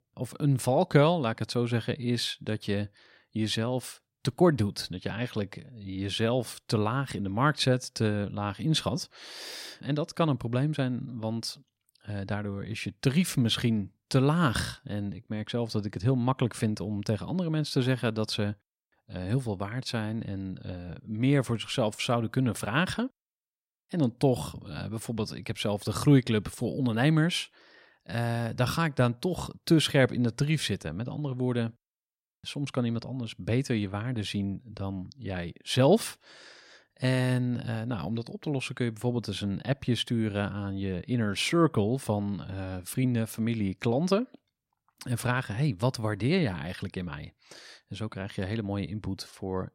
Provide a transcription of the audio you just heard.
Of een valkuil, laat ik het zo zeggen, is dat je jezelf. Kort doet, dat je eigenlijk jezelf te laag in de markt zet, te laag inschat. En dat kan een probleem zijn, want uh, daardoor is je tarief misschien te laag. En ik merk zelf dat ik het heel makkelijk vind om tegen andere mensen te zeggen dat ze uh, heel veel waard zijn en uh, meer voor zichzelf zouden kunnen vragen. En dan toch, uh, bijvoorbeeld, ik heb zelf de groeiclub voor ondernemers. Uh, dan ga ik dan toch te scherp in de tarief zitten. Met andere woorden. Soms kan iemand anders beter je waarde zien dan jij zelf. En uh, nou, om dat op te lossen kun je bijvoorbeeld eens een appje sturen aan je inner circle van uh, vrienden, familie, klanten. En vragen: hé, hey, wat waardeer jij eigenlijk in mij? En zo krijg je hele mooie input voor